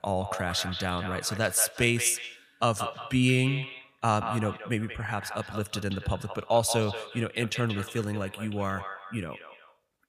all crashing down. Right. So that space of being. Um, you know, maybe perhaps uplifted in the public, but also, you know, internally feeling like you are, you know,